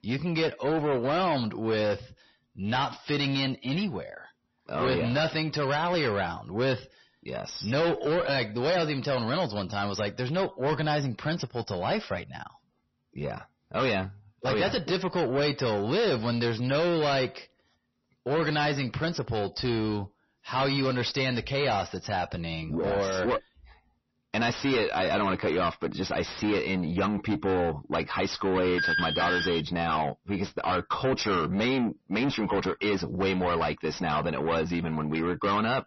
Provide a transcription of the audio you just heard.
you can get overwhelmed with not fitting in anywhere oh, with yeah. nothing to rally around with yes no or like the way i was even telling reynolds one time was like there's no organizing principle to life right now yeah oh yeah like oh, that's yeah. a difficult way to live when there's no like organizing principle to how you understand the chaos that's happening yes. or well, and i see it i, I don't want to cut you off but just i see it in young people like high school age like my daughter's age now because our culture main mainstream culture is way more like this now than it was even when we were growing up